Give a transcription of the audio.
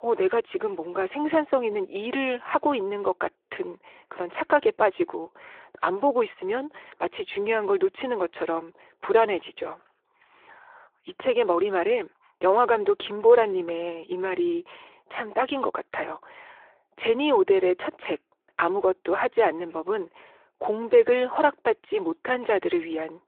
어, 내가 지금 뭔가 생산성 있는 일을 하고 있는 것 같은 그런 착각에 빠지고 안 보고 있으면 마치 중요한 걸 놓치는 것처럼 불안해지죠. 이 책의 머리말에 영화감독 김보라님의 이 말이 참 딱인 것 같아요. 제니 오델의 첫 책, 아무것도 하지 않는 법은 공백을 허락받지 못한 자들을 위한